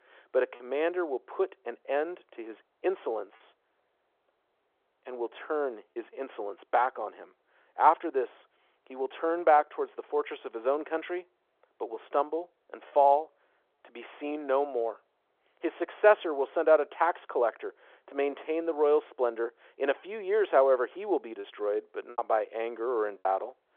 but a commander will put an end to his insolence and will turn his insolence back on him. After this, he will turn back towards the fortress of his own country, but will stumble and fall. To be seen no more. His successor will send out a tax collector to maintain the royal splendor. In a few years, however, he will be destroyed, but not by anger or in battle.